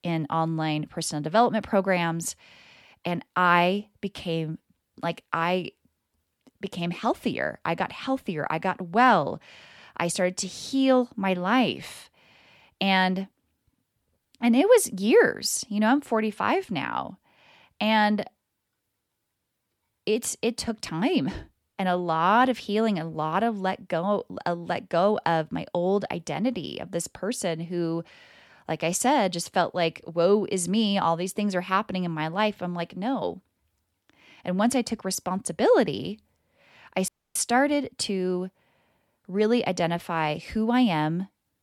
in online personal development programs, and I became like I became healthier, I got healthier, I got well, I started to heal my life. And and it was years. You know, I'm 45 now. And it's it took time and a lot of healing, a lot of let go, a let go of my old identity of this person who, like I said, just felt like, woe is me. All these things are happening in my life. I'm like, no. And once I took responsibility, I started to really identify who I am,